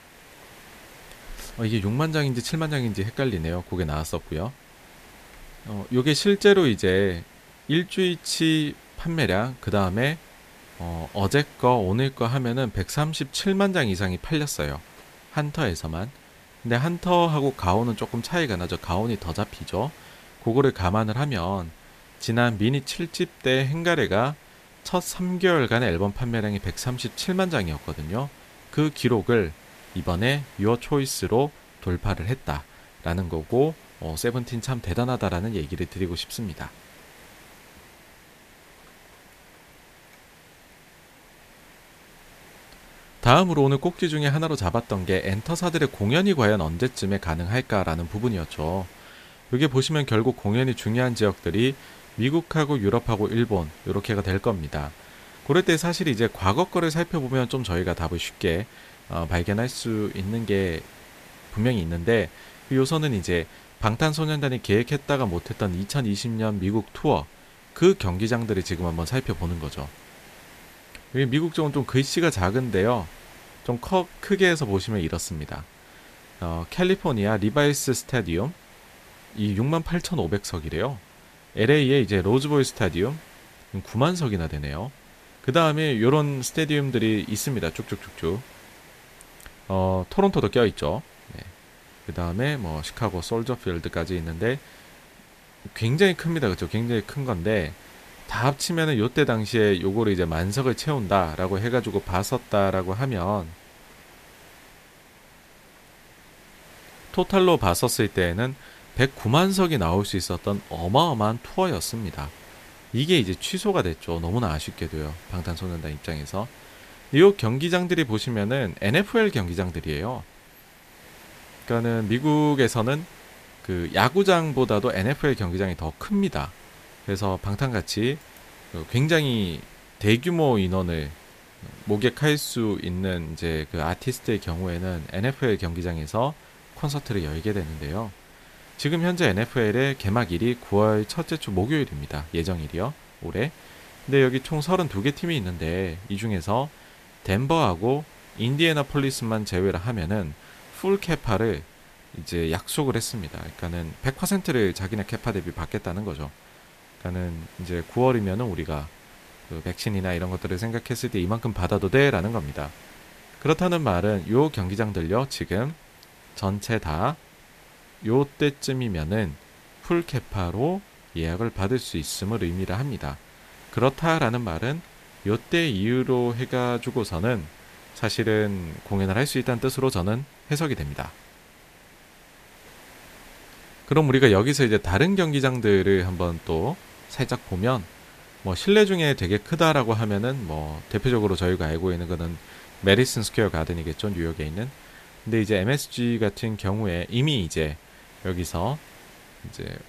어, 이게 6만 장인지 7만 장인지 헷갈리네요. 그게 나왔었고요. 이게 어, 실제로 이제 일주일치 판매량 그 다음에 어, 어제 거 오늘 거 하면은 137만 장 이상이 팔렸어요. 한터에서만. 근데 한터하고 가온은 조금 차이가 나죠. 가온이 더 잡히죠. 그거를 감안을 하면. 지난 미니 7집 때 행가레가 첫 3개월간의 앨범 판매량이 137만 장이었거든요. 그 기록을 이번에 유어 초이스로 돌파를 했다라는 거고 어, 세븐틴 참 대단하다라는 얘기를 드리고 싶습니다. 다음으로 오늘 꼭지 중에 하나로 잡았던 게 엔터사들의 공연이 과연 언제쯤에 가능할까라는 부분이었죠. 여기 보시면 결국 공연이 중요한 지역들이 미국하고 유럽하고 일본 이렇게가 될 겁니다. 그럴 때 사실 이제 과거 거를 살펴보면 좀 저희가 답을 쉽게 발견할 수 있는 게 분명히 있는데 그 요소는 이제 방탄소년단이 계획했다가 못했던 2020년 미국 투어 그 경기장들이 지금 한번 살펴보는 거죠. 여기 미국쪽은 좀 글씨가 작은데요. 좀커 크게 해서 보시면 이렇습니다. 어, 캘리포니아 리바이스 스타디움 이 68,500석이래요. LA에 이제 로즈보이 스타디움. 9만 석이나 되네요. 그다음에 요런 스타디움들이 있습니다. 쭉쭉쭉쭉. 어, 토론토도 껴 있죠. 네. 그다음에 뭐 시카고 솔저 필드까지 있는데 굉장히 큽니다. 그렇죠. 굉장히 큰 건데 다 합치면은 요때 당시에 요거를 이제 만석을 채운다라고 해 가지고 봤었다라고 하면 토탈로 봤었을 때에는 109만 석이 나올 수 있었던 어마어마한 투어였습니다. 이게 이제 취소가 됐죠. 너무나 아쉽게도요. 방탄소년단 입장에서. 뉴욕 경기장들이 보시면은 NFL 경기장들이에요. 그러니까는 미국에서는 그 야구장보다도 NFL 경기장이 더 큽니다. 그래서 방탄같이 굉장히 대규모 인원을 목격할수 있는 이제 그 아티스트의 경우에는 NFL 경기장에서 콘서트를 열게 되는데요. 지금 현재 NFL의 개막일이 9월 첫째 주 목요일입니다. 예정일이요. 올해 근데 여기 총 32개 팀이 있는데 이 중에서 덴버하고 인디애나 폴리스만 제외를 하면은 풀캐파를 이제 약속을 했습니다. 그러니까는 100%를 자기네 캐파 대비 받겠다는 거죠. 그러니까는 이제 9월이면 우리가 그 백신이나 이런 것들을 생각했을 때 이만큼 받아도 돼라는 겁니다. 그렇다는 말은 요 경기장들요. 지금 전체 다 요때쯤이면풀 케파로 예약을 받을 수 있음을 의미를 합니다. 그렇다라는 말은 요때 이후로 해가지고서는 사실은 공연을 할수 있다는 뜻으로 저는 해석이 됩니다. 그럼 우리가 여기서 이제 다른 경기장들을 한번 또 살짝 보면 뭐 실내 중에 되게 크다라고 하면은 뭐 대표적으로 저희가 알고 있는 거는 메리슨 스퀘어 가든이겠죠, 뉴욕에 있는. 근데 이제 MSG 같은 경우에 이미 이제 여기서, 이제,